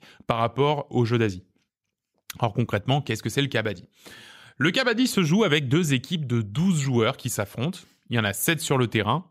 par rapport aux Jeux d'Asie. Alors concrètement, qu'est-ce que c'est le kabaddi Le kabaddi se joue avec deux équipes de 12 joueurs qui s'affrontent. Il y en a 7 sur le terrain